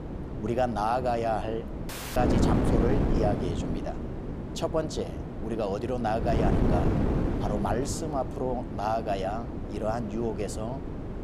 우리가 나아가야 할네 가지 장소를 이야기해 줍니다. 첫 번째 우리가 어디로 나아가야 하는가 바로 말씀 앞으로 나아가야 이러한 유혹에서